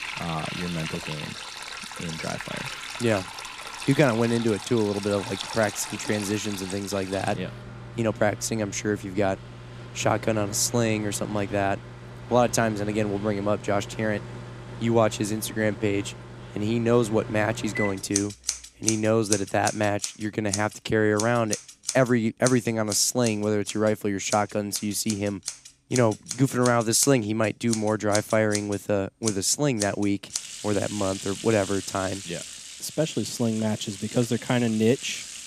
uh, your mental game in dry fire. Yeah. You kind of went into it too, a little bit of like the practicing transitions and things like that. Yep. You know, practicing, I'm sure if you've got shotgun on a sling or something like that, a lot of times, and again, we'll bring him up, Josh Tarrant, you watch his Instagram page. And he knows what match he's going to, and he knows that at that match you're going to have to carry around every everything on a sling, whether it's your rifle, or your shotgun. So you see him, you know, goofing around with a sling. He might do more dry firing with a with a sling that week or that month or whatever time. Yeah, especially sling matches because they're kind of niche.